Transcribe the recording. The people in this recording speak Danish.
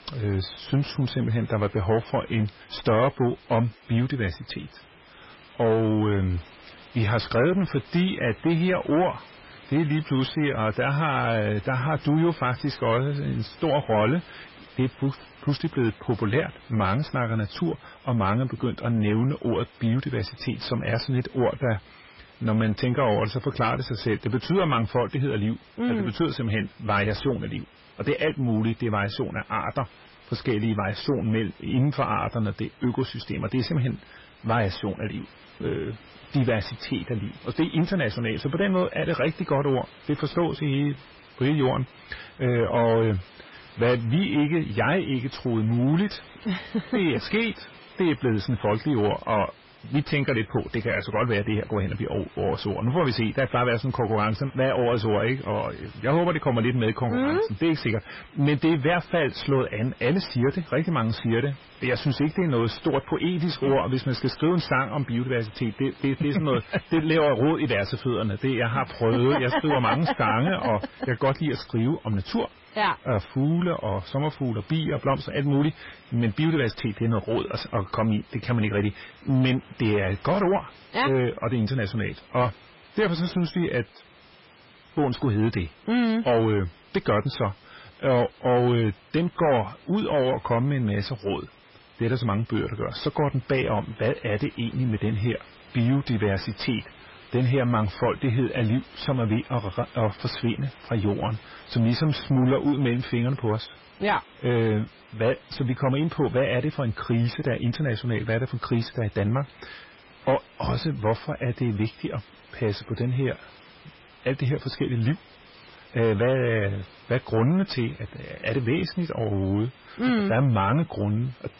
synes hun simpelthen der var behov for en større bog om biodiversitet og øh, vi har skrevet den fordi at det her ord det er lige pludselig og der har der har du jo faktisk også en stor rolle det er pludselig blevet populært. Mange snakker natur, og mange er begyndt at nævne ordet biodiversitet, som er sådan et ord, der, når man tænker over det, så forklarer det sig selv. Det betyder mangfoldighed af det hedder liv. Mm. Altså, det betyder simpelthen variation af liv. Og det er alt muligt. Det er variation af arter. Forskellige variationer inden for arterne. Det økosystemer. Det er simpelthen variation af liv. Øh, diversitet af liv. Altså det er internationalt. Så på den måde er det et rigtig godt ord. Det forstås i hele, på hele jorden. Øh, og... Øh, hvad vi ikke, jeg ikke troede muligt, det er sket. Det er blevet sådan et folkeligt ord. Og vi tænker lidt på, det kan altså godt være, at det her går hen og bliver årets ord. Nu får vi se. Der plejer at være sådan konkurrencen. Hvad er årets ord ikke? Og jeg håber, det kommer lidt med i konkurrencen. Mm. Det er ikke sikkert. Men det er i hvert fald slået an. Alle siger det. Rigtig mange siger det. jeg synes ikke, det er noget stort poetisk ord, hvis man skal skrive en sang om biodiversitet. Det, det, det er sådan noget, det laver råd i værsefødderne. Det jeg har prøvet. Jeg skriver mange sange, og jeg kan godt lide at skrive om natur. Og ja. fugle og sommerfugle og bier og blomster alt muligt. Men biodiversitet, det er noget råd at komme ind Det kan man ikke rigtig. Men det er et godt ord, ja. øh, og det er internationalt. Og derfor så synes vi, at båden skulle hedde det. Mm-hmm. Og øh, det gør den så. Og, og øh, den går ud over at komme med en masse råd. Det er der så mange bøger, der gør. Så går den bag om, hvad er det egentlig med den her biodiversitet? Den her mangfoldighed af liv, som er ved at, re- at forsvinde fra jorden, som ligesom smuller ud mellem fingrene på os. Ja. Øh, hvad, så vi kommer ind på, hvad er det for en krise, der er international? Hvad er det for en krise, der er i Danmark? Og også, hvorfor er det vigtigt at passe på den her, alt det her forskellige liv? Øh, hvad, hvad er grundene til, at er det væsentligt overhovedet? Mm. Der er mange grunde, og